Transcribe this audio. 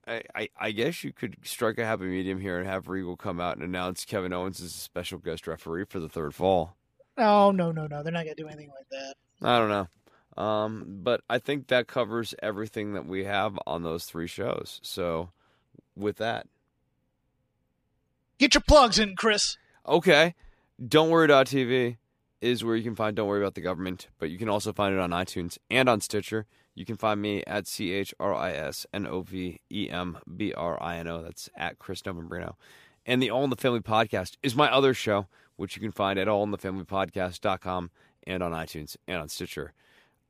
I, I, I guess you could strike a happy medium here and have regal come out and announce kevin owens as a special guest referee for the third fall no oh, no no no they're not going to do anything like that i don't know um, but i think that covers everything that we have on those three shows so with that get your plugs in chris okay don't worry about tv is where you can find don't worry about the government but you can also find it on itunes and on stitcher you can find me at c-h-r-i-s-n-o-v-e-m-b-r-i-n-o that's at chris novembrino and the all in the family podcast is my other show which you can find at allinthefamilypodcast.com and on itunes and on stitcher